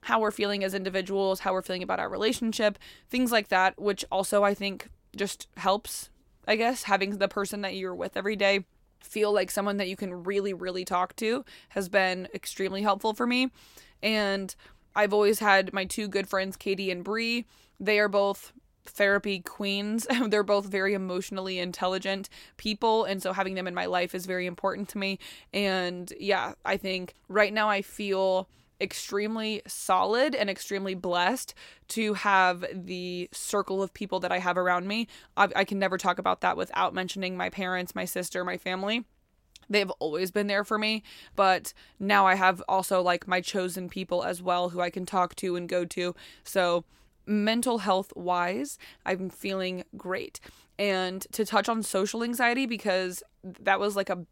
how we're feeling as individuals, how we're feeling about our relationship, things like that, which also I think just helps. I guess having the person that you're with every day feel like someone that you can really, really talk to has been extremely helpful for me. And I've always had my two good friends, Katie and Bree. They are both therapy queens. They're both very emotionally intelligent people, and so having them in my life is very important to me. And yeah, I think right now I feel extremely solid and extremely blessed to have the circle of people that I have around me. I, I can never talk about that without mentioning my parents, my sister, my family. They've always been there for me, but now I have also like my chosen people as well who I can talk to and go to. So, mental health wise, I'm feeling great. And to touch on social anxiety because that was like a